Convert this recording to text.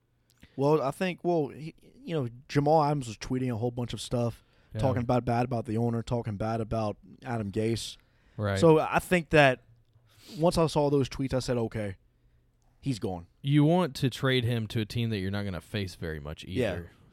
Well, I think. Well, he, you know, Jamal Adams was tweeting a whole bunch of stuff, yeah. talking about bad about the owner, talking bad about Adam Gase. Right. So, I think that once I saw those tweets, I said, okay, he's gone. You want to trade him to a team that you're not going to face very much either. Yeah.